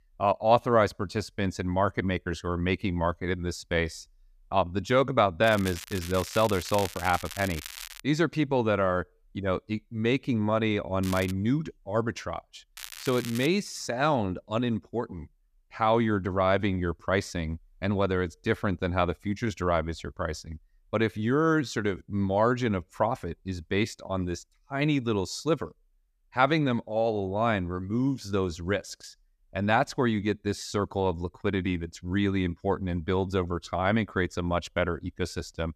uh, authorized participants and market makers who are making market in this space um, the joke about them is is they'll sell their soul for half a penny these are people that are you know making money on minute arbitrage so it may sound unimportant how you're deriving your pricing and whether it's different than how the futures derive as your pricing but if your sort of margin of profit is based on this tiny little sliver, having them all aligned removes those risks, and that's where you get this circle of liquidity that's really important and builds over time and creates a much better ecosystem.